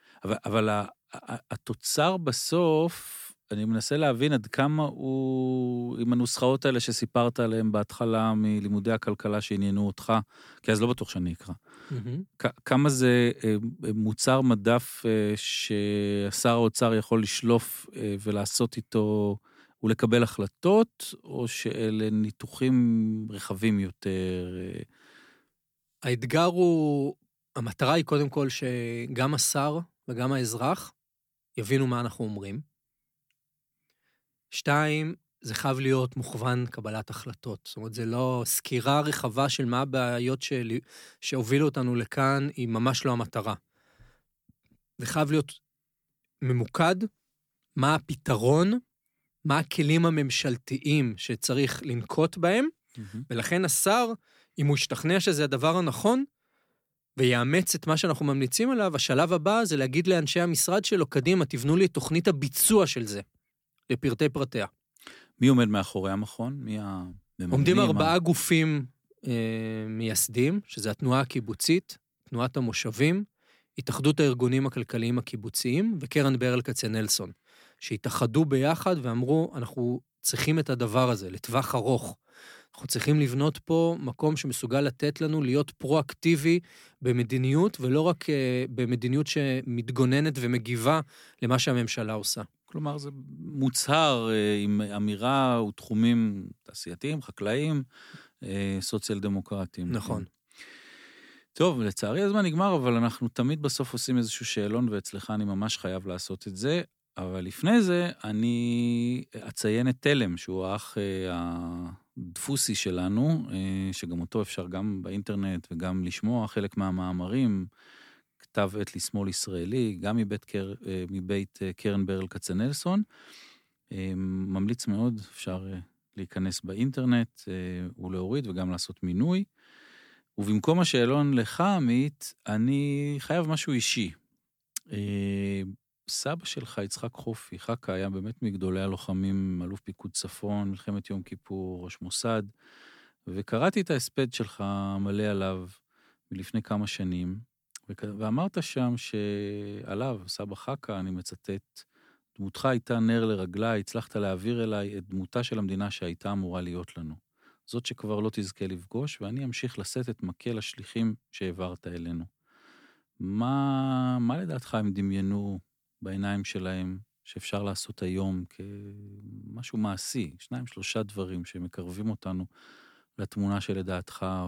אבל, אבל הה, התוצר בסוף, אני מנסה להבין עד כמה הוא, עם הנוסחאות האלה שסיפרת עליהן בהתחלה מלימודי הכלכלה שעניינו אותך, כי אז לא בטוח שאני אקרא, mm-hmm. כ- כמה זה מוצר מדף שהשר האוצר יכול לשלוף ולעשות איתו ולקבל החלטות, או שאלה ניתוחים רחבים יותר? האתגר הוא, המטרה היא קודם כל שגם השר וגם האזרח יבינו מה אנחנו אומרים. שתיים, זה חייב להיות מוכוון קבלת החלטות. זאת אומרת, זה לא סקירה רחבה של מה הבעיות שהובילו אותנו לכאן, היא ממש לא המטרה. זה חייב להיות ממוקד, מה הפתרון, מה הכלים הממשלתיים שצריך לנקוט בהם, mm-hmm. ולכן השר, אם הוא ישתכנע שזה הדבר הנכון, ויאמץ את מה שאנחנו ממליצים עליו, השלב הבא זה להגיד לאנשי המשרד שלו, קדימה, תבנו לי את תוכנית הביצוע של זה לפרטי פרטיה. מי עומד מאחורי המכון? מי המעלימה... עומדים ארבעה גופים אה, מייסדים, שזה התנועה הקיבוצית, תנועת המושבים, התאחדות הארגונים הכלכליים הקיבוציים וקרן ברל כצנלסון, שהתאחדו ביחד ואמרו, אנחנו צריכים את הדבר הזה לטווח ארוך. אנחנו צריכים לבנות פה מקום שמסוגל לתת לנו להיות פרואקטיבי במדיניות, ולא רק uh, במדיניות שמתגוננת ומגיבה למה שהממשלה עושה. כלומר, זה מוצהר uh, עם אמירה ותחומים תעשייתיים, חקלאיים, uh, סוציאל דמוקרטיים. נכון. טוב, לצערי הזמן נגמר, אבל אנחנו תמיד בסוף עושים איזשהו שאלון, ואצלך אני ממש חייב לעשות את זה. אבל לפני זה, אני אציין את תלם, שהוא האח ה... דפוסי שלנו, שגם אותו אפשר גם באינטרנט וגם לשמוע חלק מהמאמרים, כתב עת לשמאל ישראלי, גם מבית קרן ברל כצנלסון, ממליץ מאוד, אפשר להיכנס באינטרנט ולהוריד וגם לעשות מינוי. ובמקום השאלון לך, עמית, אני חייב משהו אישי. סבא שלך, יצחק חופי, חכה היה באמת מגדולי הלוחמים, אלוף פיקוד צפון, מלחמת יום כיפור, ראש מוסד, וקראתי את ההספד שלך מלא עליו מלפני כמה שנים, וק... ואמרת שם שעליו, סבא חכה, אני מצטט, דמותך הייתה נר לרגלי, הצלחת להעביר אליי את דמותה של המדינה שהייתה אמורה להיות לנו. זאת שכבר לא תזכה לפגוש, ואני אמשיך לשאת את מקל השליחים שהעברת אלינו. ما... מה לדעתך הם דמיינו? בעיניים שלהם, שאפשר לעשות היום כמשהו מעשי, שניים, שלושה דברים שמקרבים אותנו לתמונה שלדעתך